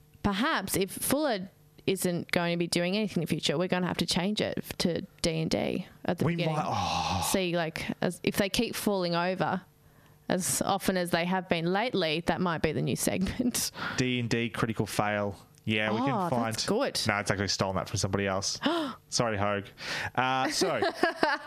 perhaps if fuller isn't going to be doing anything in the future we're going to have to change it to d&d at the we beginning might- oh. See, like, as if they keep falling over as often as they have been lately, that might be the new segment. D and D critical fail. Yeah, oh, we can find. That's good. No, it's actually stolen that from somebody else. Sorry, Hoag. Uh, so